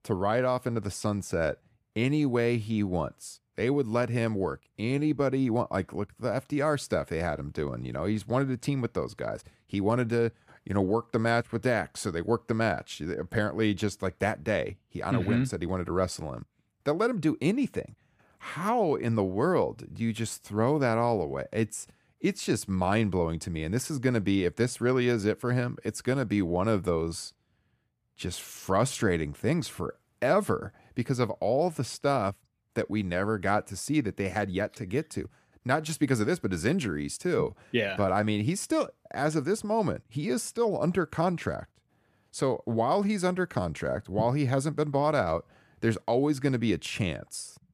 to ride off into the sunset any way he wants. They would let him work anybody he want. Like look at the FDR stuff they had him doing. You know he's wanted to team with those guys. He wanted to you know work the match with Dax, so they worked the match. Apparently, just like that day, he on mm-hmm. a whim said he wanted to wrestle him. They let him do anything. How in the world do you just throw that all away? It's it's just mind-blowing to me and this is going to be if this really is it for him, it's going to be one of those just frustrating things forever because of all the stuff that we never got to see that they had yet to get to. Not just because of this, but his injuries too. Yeah. But I mean, he's still as of this moment, he is still under contract. So while he's under contract, while he hasn't been bought out, there's always going to be a chance